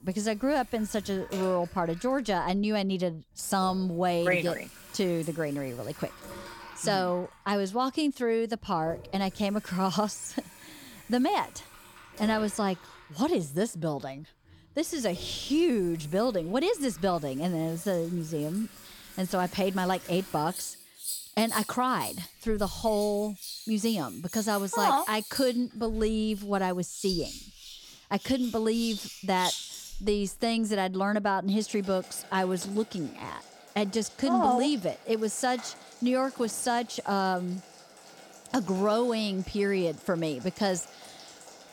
because I grew up in such a rural part of Georgia. I knew I needed some way. To the greenery really quick. So mm. I was walking through the park and I came across the Met. And I was like, what is this building? This is a huge building. What is this building? And it was a museum. And so I paid my like eight bucks and I cried through the whole museum because I was Aww. like, I couldn't believe what I was seeing. I couldn't believe that these things that I'd learned about in history books, I was looking at i just couldn't oh. believe it it was such new york was such um, a growing period for me because